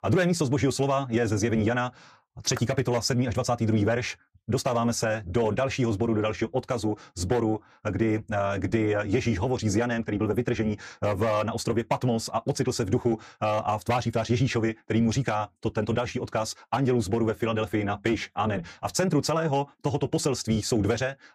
A druhé místo z božího slova je ze zjevení Jana, třetí kapitola, 7. až 22. verš. Dostáváme se do dalšího sboru, do dalšího odkazu zboru, Kdy, kdy Ježíš hovoří s Janem, který byl ve vytržení v, na ostrově Patmos a ocitl se v duchu a v tváří v tváři Ježíšovi, který mu říká, to, tento další odkaz andělů zboru ve Filadelfii na Píš. Amen. A v centru celého tohoto poselství jsou dveře